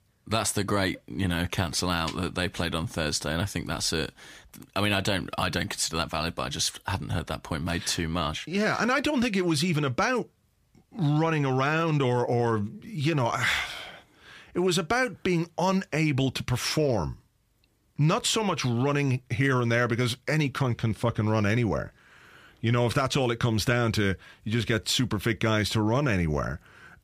That's the great, you know, cancel out that they played on Thursday, and I think that's it. I mean, I don't, I don't consider that valid, but I just hadn't heard that point made too much. Yeah, and I don't think it was even about. Running around, or or you know, it was about being unable to perform. Not so much running here and there, because any cunt can fucking run anywhere. You know, if that's all it comes down to, you just get super fit guys to run anywhere.